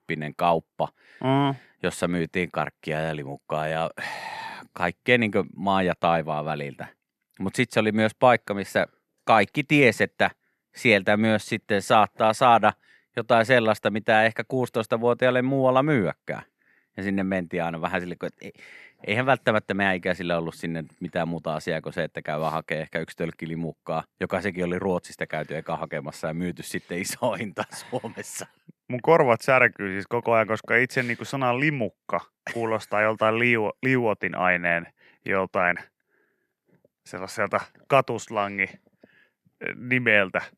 kauppa, mm. jossa myytiin karkkia ja mukaan ja kaikkea niin kuin maa ja taivaa väliltä. Mutta sitten se oli myös paikka, missä kaikki tiesi, että sieltä myös sitten saattaa saada jotain sellaista, mitä ehkä 16-vuotiaille muualla myyäkään ja sinne mentiin aina vähän silleen, että ei, eihän välttämättä meidän ikäisillä ollut sinne mitään muuta asiaa kuin se, että käy vaan hakemaan ehkä yksi tölkki limukkaa, joka sekin oli Ruotsista käyty eka hakemassa ja myyty sitten isoin Suomessa. Mun korvat särkyy siis koko ajan, koska itse niin kuin sana limukka kuulostaa joltain liuotinaineen, liuotin aineen, joltain sellaiselta katuslangi nimeltä,